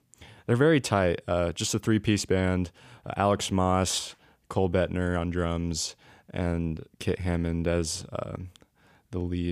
they're very tight. Uh, just a three-piece band: uh, Alex Moss, Cole Bettner on drums, and Kit Hammond as uh, the